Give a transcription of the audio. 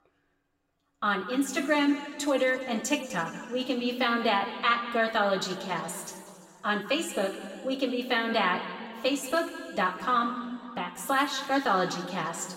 On Instagram, Twitter, and TikTok, we can be found at, at GarthologyCast. On Facebook, we can be found at facebook.com/garthologycast.